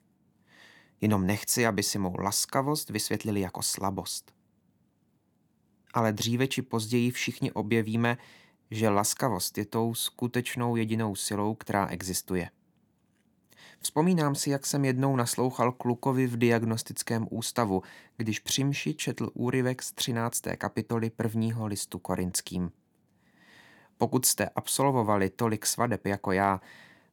Jenom nechci, aby si mou laskavost vysvětlili jako slabost. Ale dříve či později všichni objevíme, že laskavost je tou skutečnou jedinou silou, která existuje. Vzpomínám si, jak jsem jednou naslouchal klukovi v diagnostickém ústavu, když přimši četl úryvek z 13. kapitoly 1. listu korinským. Pokud jste absolvovali tolik svadeb jako já,